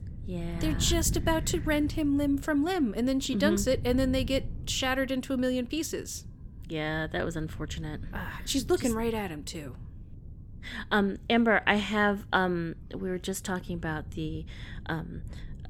Yeah. They're just about to rend him limb from limb, and then she dunks mm-hmm. it, and then they get shattered into a million pieces. Yeah, that was unfortunate. Uh, she's looking just... right at him too. Um, Amber, I have um, we were just talking about the, um,